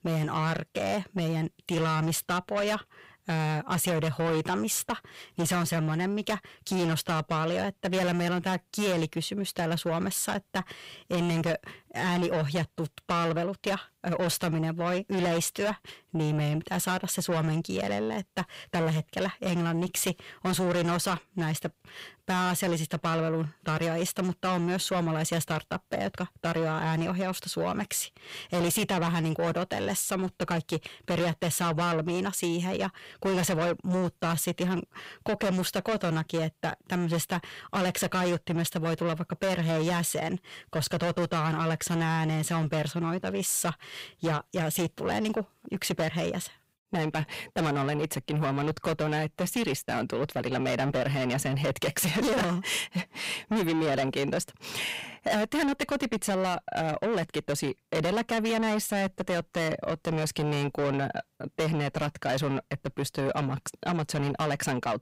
meidän arkea, meidän tilaamistapoja, asioiden hoitamista. Niin se on sellainen, mikä kiinnostaa paljon. Että vielä meillä on tämä kielikysymys täällä Suomessa, että ennen kuin ääniohjattut palvelut ja ostaminen voi yleistyä, niin me ei pitää saada se suomen kielelle, että tällä hetkellä englanniksi on suurin osa näistä pääasiallisista palveluntarjoajista, mutta on myös suomalaisia startuppeja, jotka tarjoaa ääniohjausta suomeksi. Eli sitä vähän niin kuin odotellessa, mutta kaikki periaatteessa on valmiina siihen ja kuinka se voi muuttaa sitten ihan kokemusta kotonakin, että tämmöisestä Alexa kaiuttimesta voi tulla vaikka perheenjäsen, koska totutaan Aleksan ääneen, se on personoitavissa – ja, ja siitä tulee niin yksi perheessä. Näinpä. Tämän olen itsekin huomannut kotona, että Siristä on tullut välillä meidän perheen ja sen hetkeksi että Joo. hyvin mielenkiintoista. Tehän olette kotipitsalla olleetkin tosi edelläkävijä näissä, että te olette olette myöskin niin kuin tehneet ratkaisun, että pystyy Amazonin Aleksan